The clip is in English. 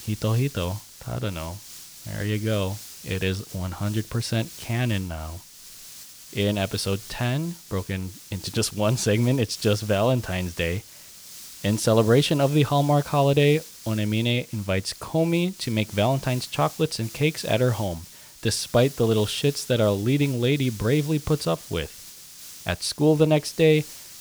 Hito Hito. I don't know. There you go. It is 100% canon now. In episode 10, broken into just one segment, it's just Valentine's Day. In celebration of the Hallmark holiday, Onemine invites Komi to make Valentine's chocolates and cakes at her home, despite the little shits that our leading lady bravely puts up with. At school the next day,